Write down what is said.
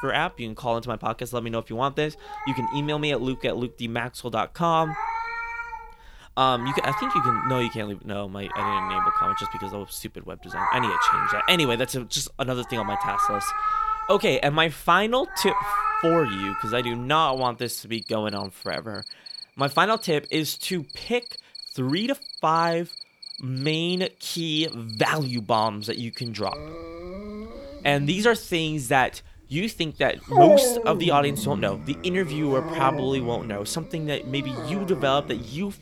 app. You can call into my podcast. Let me know if you want this. You can email me at luke at um, you can. I think you can... No, you can't leave. No, my, I didn't enable comments just because of stupid web design. I need to change that. Anyway, that's a, just another thing on my task list. Okay, and my final tip... For you, because I do not want this to be going on forever. My final tip is to pick three to five main key value bombs that you can drop. And these are things that you think that most of the audience won't know. The interviewer probably won't know. Something that maybe you developed that you